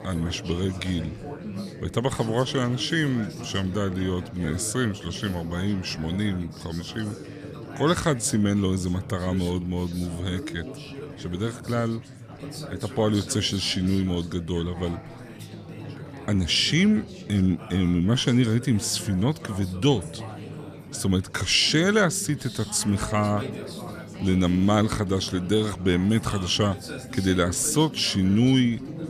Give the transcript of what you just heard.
על משברי גיל. Mm-hmm. והייתה בה חבורה של אנשים שעמדה להיות בני 20, 30, 40, 80, 50, כל אחד סימן לו איזו מטרה מאוד מאוד מובהקת, שבדרך כלל הייתה פועל יוצא של שינוי מאוד גדול, אבל אנשים, ממה שאני ראיתי, הם ספינות כבדות. זאת אומרת, קשה להסיט את עצמך לנמל חדש, לדרך באמת חדשה, כדי לעשות שינוי